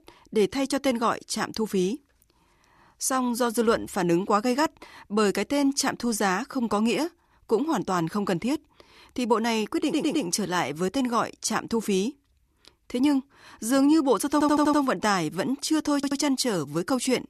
để thay cho tên gọi trạm thu phí. Song do dư luận phản ứng quá gay gắt bởi cái tên trạm thu giá không có nghĩa, cũng hoàn toàn không cần thiết, thì bộ này quyết định trở lại với tên gọi trạm thu phí. Thế nhưng, dường như Bộ Giao thông Vận tải vẫn chưa thôi chăn trở với câu chuyện